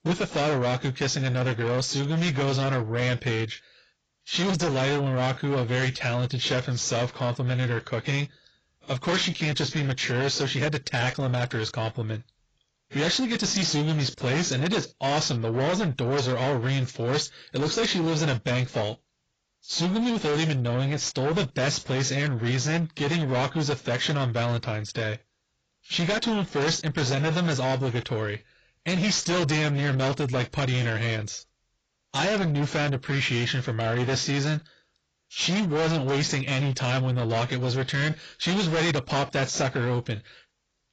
With the thought of Raku kissing another girl, Sugumi goes on a rampage. She was delighted when Raku, a very talented chef himself, complimented her cooking. Of course, she can't just be mature, so she had to tackle him after his compliment. We actually get to see Sugumi's place, and it is awesome. The walls and doors are all reinforced. It looks like she lives in a bank vault. Sugumi, without even knowing it, stole the best place and reason, getting Raku's affection on Valentine's Day. She got to him first and presented them as obligatory. And he still damn near melted like putty in her hands. I have a newfound appreciation for Mari this season. She wasn't wasting any time when the locket was returned, she was ready to pop that sucker open.